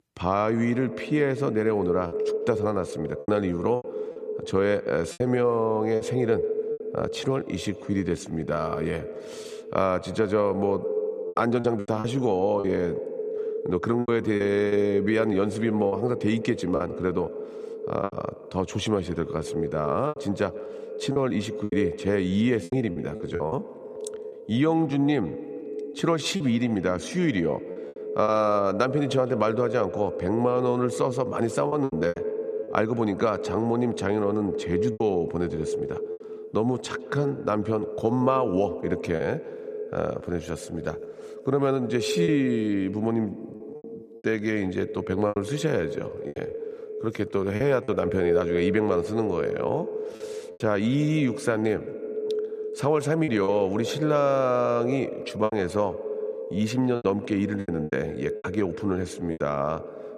바위를 피해서 내려오느라 죽다 살아났습니다. 그날 이후로, 저의 3명의 생일은 7월 29일이 됐습니다. 예. 아, 진짜 저 뭐, 안전장비 다 하시고, 예. 그런 거에 대비한 연습이 뭐, 항상 돼 있겠지만, 그래도, 아더 조심하셔야 될것 같습니다. 진짜 7월 29일이 제 2의 생일입니다. 그죠? 이영준님, 7월 12일입니다. 수요일이요. 아, 남편이 저한테 말도 하지 않고, 100만 원을 써서 많이 싸웠는데, 알고 보니까 장모님 장인어는 제주도 보내드렸습니다. 너무 착한 남편, 곰마워 이렇게 보내주셨습니다. 그러면 이제 시부모님 댁에 이제 또 100만원 을 쓰셔야죠. 예. 그렇게 또 해야 또 남편이 나중에 200만원 쓰는 거예요. 자, 이육사님 4월 3일이요. 우리 신랑이 주방에서 20년 넘게 일을 했는데, 예, 가게 오픈을 했습니다.